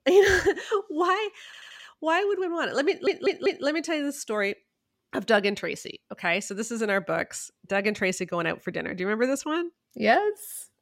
You know, why why would we want it? Let me let me tell you the story of Doug and Tracy. Okay. So this is in our books. Doug and Tracy going out for dinner. Do you remember this one? Yes.